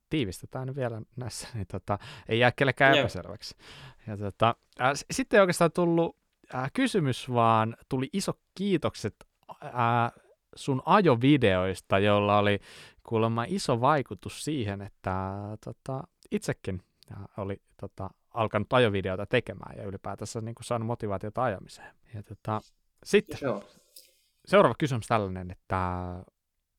tiivistetään nyt vielä näissä, niin tota, ei jää kellekään epäselväksi. Tota, s- sitten oikeastaan tullut kysymys, vaan tuli iso kiitokset sun ajovideoista, jolla oli kuulemma iso vaikutus siihen, että tota, itsekin oli tota, alkanut ajovideoita tekemään ja ylipäätänsä niin saanut motivaatiota ajamiseen. Ja, tota, sitten Joo. seuraava kysymys tällainen, että